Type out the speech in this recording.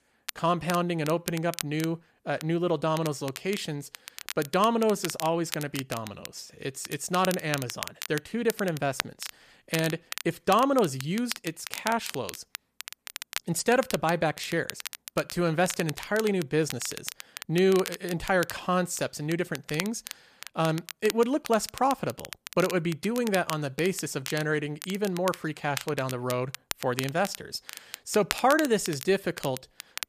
compounding and opening up new uh, new little Domino's locations, but Domino's is always going to be Domino's. It's it's not an Amazon. They're two different investments. And if Domino's used its cash flows instead of to buy back shares, but to invest in entirely new businesses, new entire concepts, and new different things, um, it would look less profitable. But it would be doing that on the basis of generating even more free cash flow down the road for the investors. So part of this is difficult,